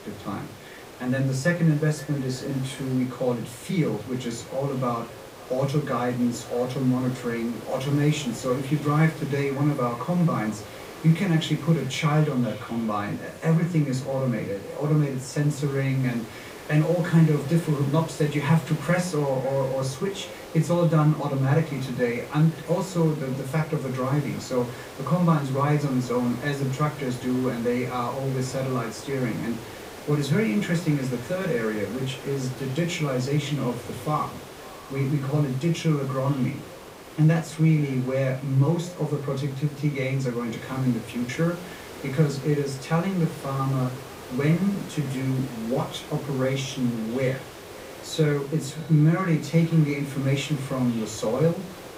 time and then the second investment is into we call it field which is all about Auto guidance, auto monitoring, automation. So, if you drive today one of our combines, you can actually put a child on that combine. Everything is automated, automated censoring, and and all kind of difficult knobs that you have to press or or, or switch. It's all done automatically today. And also the the fact of the driving. So the combines rides on its own as the tractors do, and they are always satellite steering. And what is very interesting is the third area, which is the digitalization of the farm. We, we call it a digital agronomy. And that's really where most of the productivity gains are going to come in the future because it is telling the farmer when to do what operation where. So it's merely taking the information from the soil,